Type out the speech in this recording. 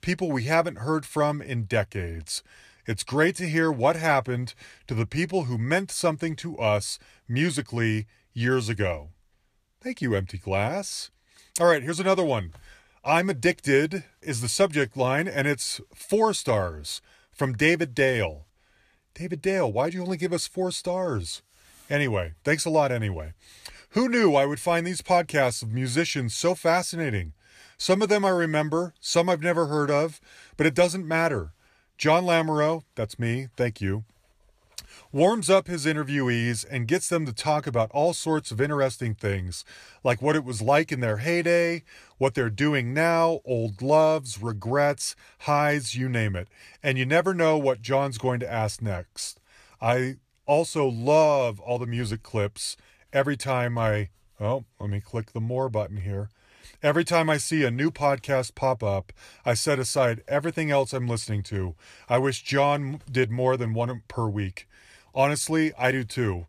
people we haven't heard from in decades. It's great to hear what happened to the people who meant something to us musically years ago. Thank you empty glass. All right, here's another one. I'm addicted is the subject line and it's 4 stars from David Dale. David Dale, why do you only give us 4 stars? Anyway, thanks a lot anyway. Who knew I would find these podcasts of musicians so fascinating? some of them i remember some i've never heard of but it doesn't matter john lamoureux that's me thank you. warms up his interviewees and gets them to talk about all sorts of interesting things like what it was like in their heyday what they're doing now old loves regrets highs you name it and you never know what john's going to ask next i also love all the music clips every time i oh let me click the more button here. Every time I see a new podcast pop up, I set aside everything else I'm listening to. I wish John did more than one per week. Honestly, I do too,